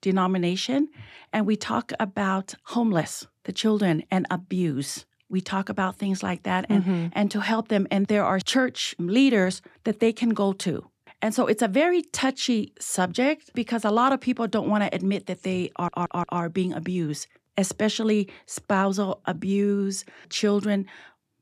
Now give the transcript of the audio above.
denomination and we talk about homeless, the children and abuse. We talk about things like that and, mm-hmm. and to help them. And there are church leaders that they can go to. And so it's a very touchy subject because a lot of people don't want to admit that they are being abused, especially spousal abuse, children.